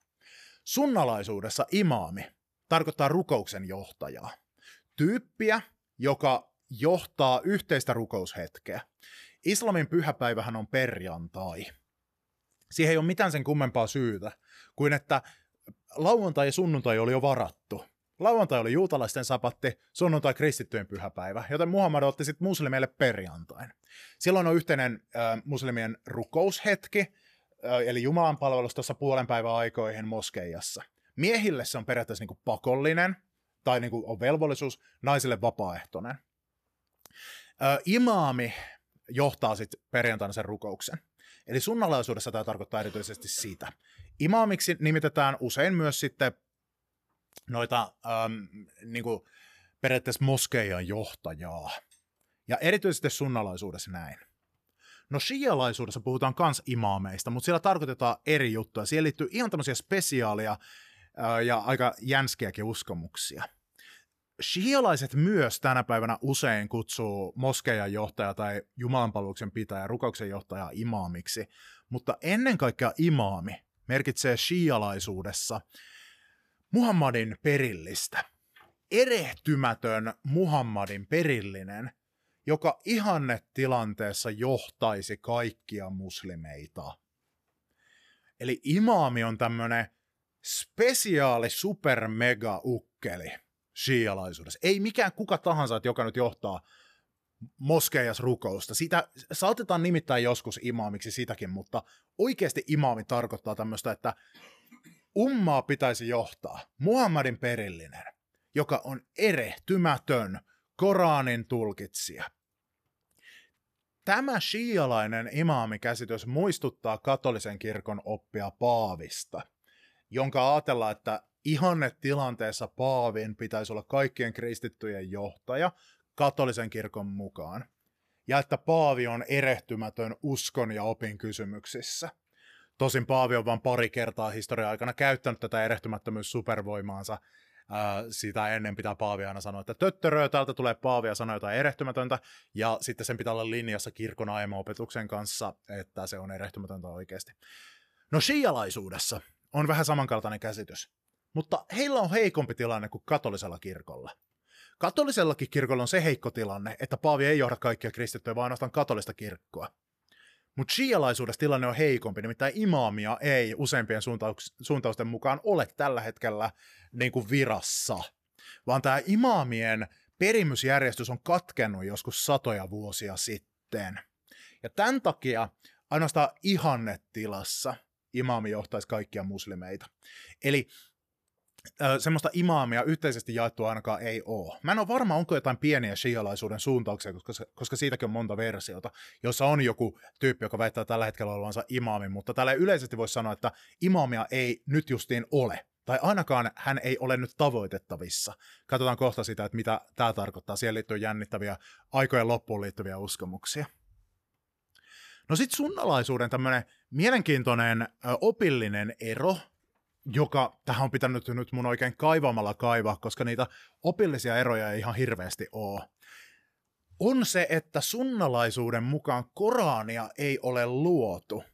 Sunnalaisuudessa imaami tarkoittaa rukouksen johtajaa tyyppiä, joka johtaa yhteistä rukoushetkeä. Islamin pyhäpäivähän on perjantai. Siihen ei ole mitään sen kummempaa syytä kuin, että lauantai ja sunnuntai oli jo varattu. Lauantai oli juutalaisten sapatti, sunnuntai kristittyjen pyhäpäivä, joten Muhammad otti sitten muslimeille perjantain. Silloin on yhteinen äh, muslimien rukoushetki, äh, eli Jumalan palvelus tuossa puolen päivän aikoihin moskeijassa. Miehille se on periaatteessa niinku pakollinen, tai niin kuin on velvollisuus naisille vapaaehtoinen. Ö, imaami johtaa sitten perjantaina sen rukouksen. Eli sunnalaisuudessa tämä tarkoittaa erityisesti sitä. Imaamiksi nimitetään usein myös sitten noita ö, niin kuin periaatteessa moskeijan johtajaa. Ja erityisesti sunnalaisuudessa näin. No shialaisuudessa puhutaan kans imaameista, mutta siellä tarkoitetaan eri juttuja. Siihen liittyy ihan tämmöisiä spesiaaleja, ja aika jänskiäkin uskomuksia. Shiialaiset myös tänä päivänä usein kutsuu moskeijan johtaja tai jumalanpalveluksen pitäjä, rukouksen johtaja imaamiksi, mutta ennen kaikkea imaami merkitsee shialaisuudessa Muhammadin perillistä, erehtymätön Muhammadin perillinen, joka ihannetilanteessa tilanteessa johtaisi kaikkia muslimeita. Eli imaami on tämmöinen spesiaali super mega ukkeli shialaisuudessa. Ei mikään kuka tahansa, joka nyt johtaa moskeijas rukousta. Sitä saatetaan nimittäin joskus imaamiksi sitäkin, mutta oikeasti imaami tarkoittaa tämmöistä, että ummaa pitäisi johtaa. Muhammadin perillinen, joka on erehtymätön Koranin tulkitsija. Tämä shialainen imaamikäsitys muistuttaa katolisen kirkon oppia paavista jonka ajatellaan, että ihanne tilanteessa Paavin pitäisi olla kaikkien kristittyjen johtaja katolisen kirkon mukaan. Ja että Paavi on erehtymätön uskon ja opin kysymyksissä. Tosin Paavi on vain pari kertaa historian aikana käyttänyt tätä erehtymättömyys supervoimaansa. Sitä ennen pitää Paavi aina sanoa, että töttörö täältä tulee Paavia, ja sanoo jotain erehtymätöntä. Ja sitten sen pitää olla linjassa kirkon aiemman kanssa, että se on erehtymätöntä oikeasti. No shialaisuudessa. On vähän samankaltainen käsitys. Mutta heillä on heikompi tilanne kuin katolisella kirkolla. Katolisellakin kirkolla on se heikko tilanne, että paavi ei johda kaikkia kristittyjä, vaan ainoastaan katolista kirkkoa. Mutta chialaisuudessa tilanne on heikompi, nimittäin imaamia ei useimpien suuntausten mukaan ole tällä hetkellä niin kuin virassa. Vaan tämä imaamien perimysjärjestys on katkennut joskus satoja vuosia sitten. Ja tämän takia ainoastaan ihannetilassa imaami johtaisi kaikkia muslimeita. Eli semmoista imaamia yhteisesti jaettua ainakaan ei ole. Mä en ole varma, onko jotain pieniä shialaisuuden suuntauksia, koska, siitäkin on monta versiota, jossa on joku tyyppi, joka väittää tällä hetkellä olevansa imaami, mutta tällä yleisesti voi sanoa, että imaamia ei nyt justiin ole. Tai ainakaan hän ei ole nyt tavoitettavissa. Katsotaan kohta sitä, että mitä tämä tarkoittaa. Siihen liittyy jännittäviä aikojen loppuun liittyviä uskomuksia. No sitten sunnalaisuuden tämmöinen mielenkiintoinen opillinen ero, joka tähän on pitänyt nyt mun oikein kaivamalla kaivaa, koska niitä opillisia eroja ei ihan hirveästi ole. On se, että sunnalaisuuden mukaan koraania ei ole luotu,